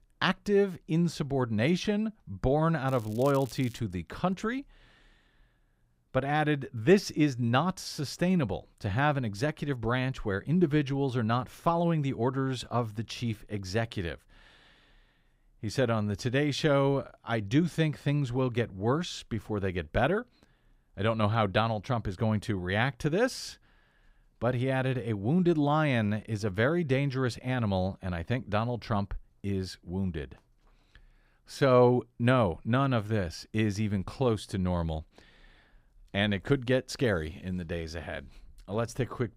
active insubordination born out of loyalty to the country. But added, this is not sustainable to have an executive branch where individuals are not following the orders of the chief executive. He said on the Today Show, I do think things will get worse before they get better. I don't know how Donald Trump is going to react to this. But he added, a wounded lion is a very dangerous animal, and I think Donald Trump is wounded. So, no, none of this is even close to normal. And it could get scary in the days ahead. Well, let's take a quick